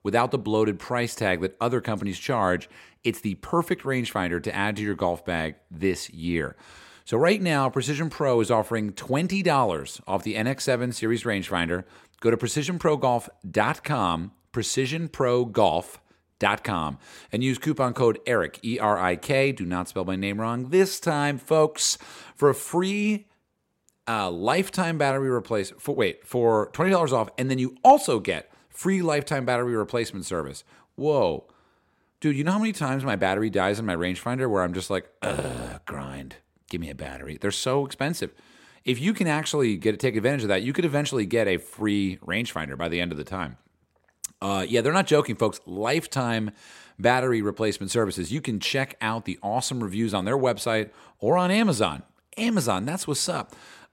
without the bloated price tag that other companies charge, it's the perfect rangefinder to add to your golf bag this year. So, right now, Precision Pro is offering $20 off the NX7 Series rangefinder. Go to precisionprogolf.com, precisionprogolf.com, and use coupon code ERIC, E R I K. Do not spell my name wrong this time, folks, for a free uh, lifetime battery replacement. For, wait, for $20 off, and then you also get free lifetime battery replacement service. Whoa. Dude, you know how many times my battery dies in my rangefinder where I'm just like, Ugh, grind, give me a battery? They're so expensive. If you can actually get to take advantage of that, you could eventually get a free rangefinder by the end of the time. Uh, yeah, they're not joking, folks. Lifetime battery replacement services. You can check out the awesome reviews on their website or on Amazon. Amazon, that's what's up.